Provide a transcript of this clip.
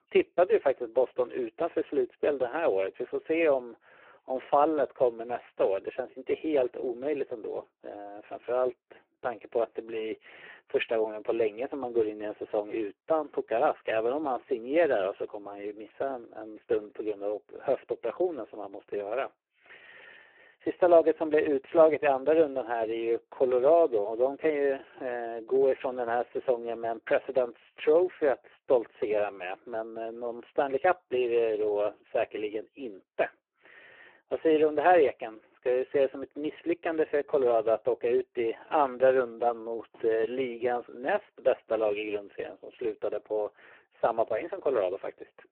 tippade ju faktiskt Boston utanför slutspel det här året. Vi får se om, om fallet kommer nästa år. Det känns inte helt omöjligt ändå. Eh, framförallt med tanke på att det blir första gången på länge som man går in i en säsong utan Tokarask. Även om han signerar då, så kommer han ju missa en, en stund på grund av op- höftoperationen som han måste göra. Sista laget som blev utslaget i andra rundan här är ju Colorado. Och de kan ju eh, gå ifrån den här säsongen med en Presidents Trophy att stoltsera med. Men eh, någon Stanley Cup blir det då säkerligen inte. Vad säger du om det här, Eken? Ska du se det som ett misslyckande för Colorado att åka ut i andra rundan mot eh, ligans näst bästa lag i grundserien? Som slutade på samma poäng som Colorado faktiskt.